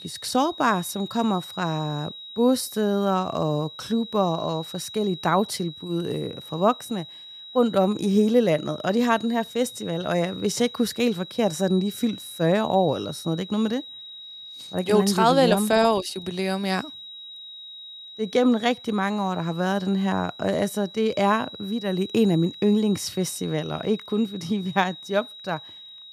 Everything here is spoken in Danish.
sårbare, som kommer fra bosteder og klubber og forskellige dagtilbud ø, for voksne rundt om i hele landet. Og de har den her festival, og ja, hvis jeg ikke husker forkert, så er den lige fyldt 40 år eller sådan noget, det er ikke noget med det? Var der jo, mange, 30- eller 40 års jubilæum ja. Det er gennem rigtig mange år, der har været den her. Og altså, det er vidderligt en af mine yndlingsfestivaler, ikke kun fordi vi har et job der.